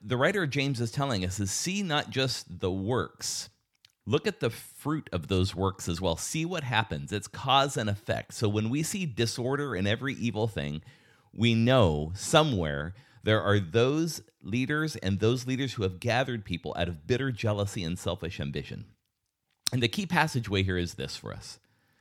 the writer James is telling us is see not just the works. Look at the fruit of those works as well. See what happens. It's cause and effect. So, when we see disorder in every evil thing, we know somewhere there are those leaders and those leaders who have gathered people out of bitter jealousy and selfish ambition. And the key passageway here is this for us